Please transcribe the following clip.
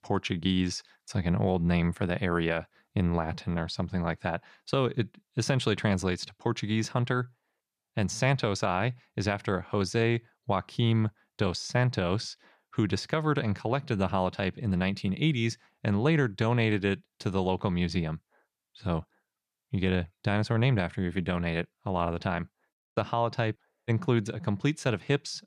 portuguese it's like an old name for the area in Latin, or something like that. So it essentially translates to Portuguese hunter. And Santos I is after Jose Joaquim dos Santos, who discovered and collected the holotype in the 1980s and later donated it to the local museum. So you get a dinosaur named after you if you donate it a lot of the time. The holotype includes a complete set of hips,